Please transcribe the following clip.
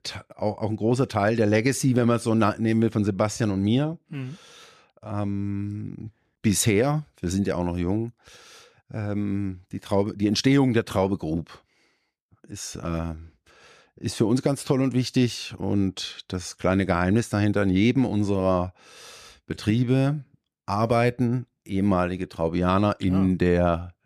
auch, auch ein großer Teil der Legacy, wenn man es so na- nehmen will, von Sebastian und mir. Mhm. Ähm, bisher, wir sind ja auch noch jung. Ähm, die Traube, die Entstehung der Traube Group ist, äh, ist für uns ganz toll und wichtig und das kleine Geheimnis dahinter, in jedem unserer Betriebe arbeiten ehemalige Traubianer in ja. der